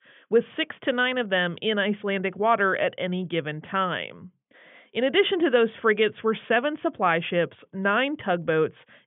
with six to nine of them in Icelandic water at any given time. In addition to those frigates were seven supply ships, nine tugboats,